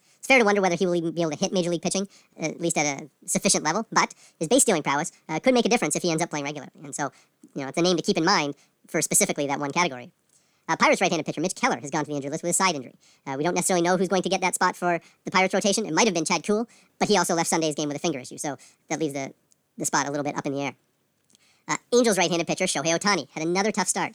it's fair to wonder whether he will even be able to hit major league pitching uh, at least at a sufficient level but his base stealing prowess uh, could make a difference if he ends up playing regularly and so you know it's a name to keep in mind for specifically that one category uh, pirates right-handed pitcher mitch keller has gone to the injured list with a side injury uh, we don't necessarily know who's going to get that spot for the pirates rotation it might have been chad cool but he also left Sunday's game with a finger issue, so that leaves the the spot a little bit up in the air. Uh, Angels right-handed pitcher Shohei Otani had another tough start.